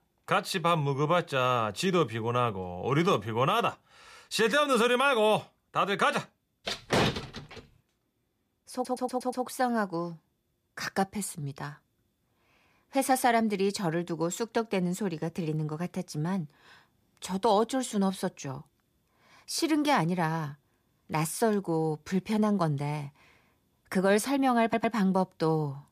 같이 밥 먹어봤자 지도 피곤하고 우리도 피곤하다. 쓸데없는 소리 말고 다들 가자! 속상하고. 갑갑했습니다. 회사 사람들이 저를 두고 쑥덕대는 소리가 들리는 것 같았지만 저도 어쩔 수는 없었죠. 싫은 게 아니라 낯설고 불편한 건데 그걸 설명할 방법도